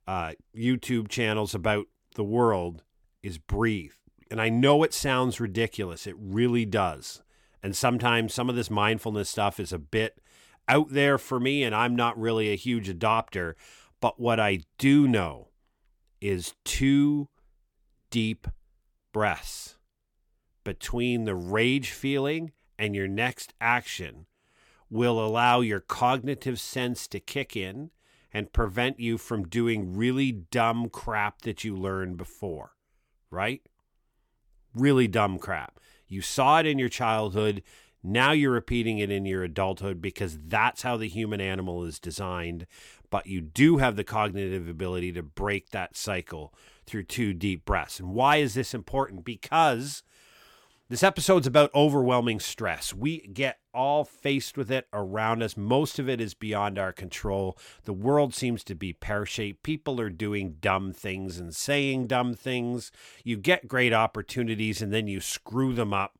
uh, YouTube channels about the world is breathe. And I know it sounds ridiculous; it really does. And sometimes some of this mindfulness stuff is a bit out there for me, and I'm not really a huge adopter. But what I do know is two deep breaths between the rage feeling and your next action will allow your cognitive sense to kick in and prevent you from doing really dumb crap that you learned before, right? Really dumb crap. You saw it in your childhood. Now you're repeating it in your adulthood because that's how the human animal is designed. But you do have the cognitive ability to break that cycle through two deep breaths. And why is this important? Because this episode's about overwhelming stress. We get all faced with it around us, most of it is beyond our control. The world seems to be pear shaped. People are doing dumb things and saying dumb things. You get great opportunities and then you screw them up